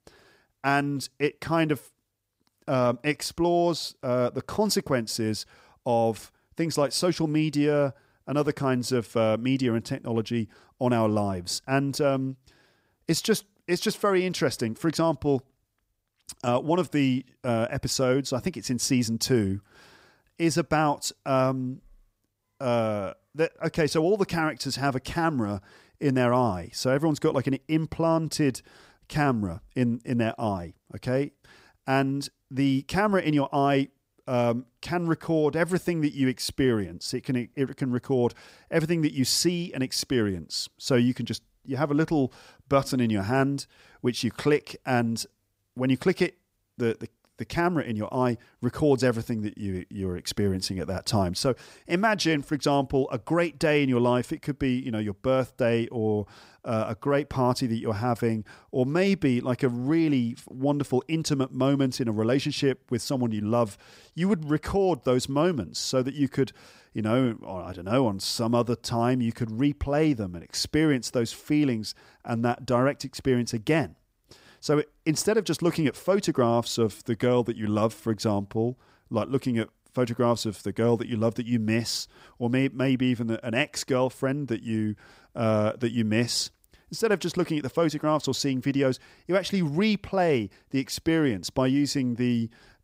and it kind of um, explores uh, the consequences of things like social media and other kinds of uh, media and technology on our lives. And um, it's just it's just very interesting. For example, uh, one of the uh, episodes, I think it's in season two. Is about um, uh, that? Okay, so all the characters have a camera in their eye. So everyone's got like an implanted camera in, in their eye. Okay, and the camera in your eye um, can record everything that you experience. It can it can record everything that you see and experience. So you can just you have a little button in your hand which you click, and when you click it, the the the camera in your eye records everything that you're you experiencing at that time so imagine for example a great day in your life it could be you know your birthday or uh, a great party that you're having or maybe like a really wonderful intimate moment in a relationship with someone you love you would record those moments so that you could you know or, i don't know on some other time you could replay them and experience those feelings and that direct experience again so instead of just looking at photographs of the girl that you love, for example, like looking at photographs of the girl that you love that you miss, or maybe even an ex-girlfriend that you uh, that you miss, instead of just looking at the photographs or seeing videos, you actually replay the experience by using the